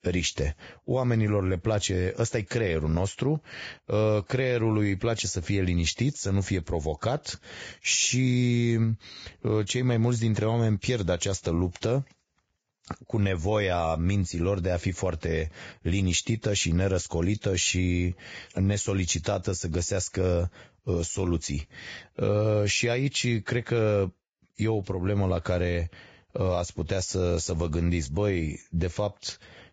riște. Oamenilor le place ăsta e creierul nostru, creierului îi place să fie liniștit, să nu fie provocat, și cei mai mulți dintre oameni pierd această luptă cu nevoia minților de a fi foarte liniștită și nerăscolită și nesolicitată să găsească soluții. Și aici cred că. E o problemă la care ați putea să, să vă gândiți: Băi, de fapt,